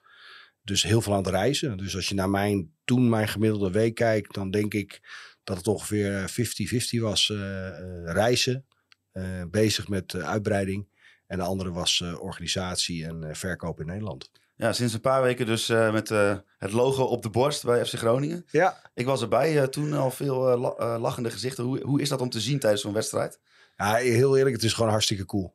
Dus heel veel aan het reizen. Dus als je naar mijn, toen mijn gemiddelde week kijkt, dan denk ik dat het ongeveer 50-50 was uh, reizen, uh, bezig met uh, uitbreiding. En de andere was uh, organisatie en uh, verkoop in Nederland. Ja, sinds een paar weken dus uh, met uh, het logo op de borst bij FC Groningen. Ja, ik was erbij uh, toen al veel uh, lachende gezichten. Hoe, hoe is dat om te zien tijdens zo'n wedstrijd? Ja, heel eerlijk, het is gewoon hartstikke cool.